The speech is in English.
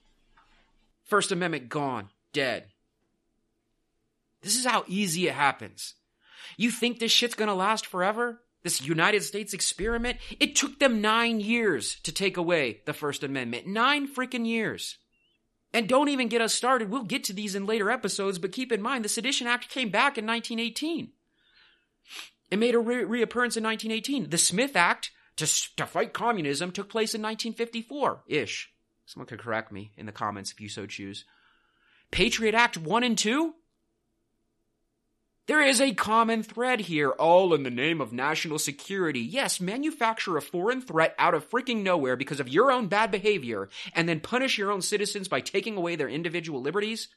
first amendment gone dead this is how easy it happens you think this shit's going to last forever this united states experiment it took them 9 years to take away the first amendment 9 freaking years and don't even get us started we'll get to these in later episodes but keep in mind the sedition act came back in 1918 it made a re- reappearance in 1918 the smith act to, to fight communism took place in 1954ish someone could correct me in the comments if you so choose patriot act 1 and 2 there is a common thread here, all in the name of national security. Yes, manufacture a foreign threat out of freaking nowhere because of your own bad behavior and then punish your own citizens by taking away their individual liberties